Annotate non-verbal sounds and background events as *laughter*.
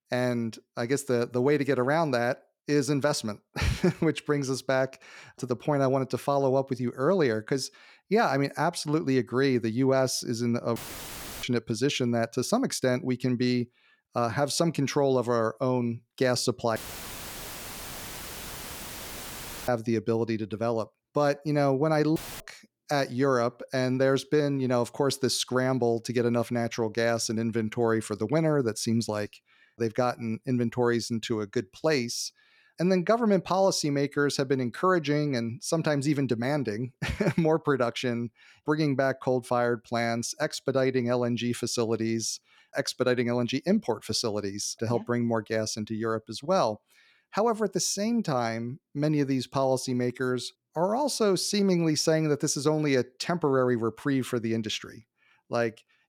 And I guess the the way to get around that is investment, *laughs* which brings us back to the point I wanted to follow up with you earlier. Because yeah, I mean, absolutely agree. The U.S. is in a fortunate position that to some extent we can be uh, have some control of our own gas supply have the ability to develop. But you know, when I look at Europe, and there's been you know, of course, this scramble to get enough natural gas and inventory for the winter that seems like they've gotten inventories into a good place and then government policymakers have been encouraging and sometimes even demanding *laughs* more production bringing back coal-fired plants expediting lng facilities expediting lng import facilities to help okay. bring more gas into europe as well however at the same time many of these policymakers are also seemingly saying that this is only a temporary reprieve for the industry like